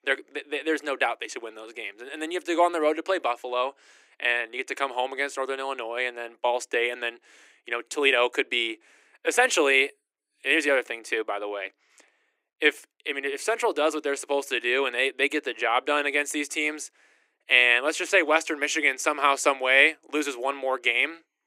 there's no doubt they should win those games and then you have to go on the road to play buffalo and you get to come home against northern illinois and then ball state and then you know toledo could be essentially and here's the other thing too by the way if i mean if central does what they're supposed to do and they they get the job done against these teams and let's just say western michigan somehow some way loses one more game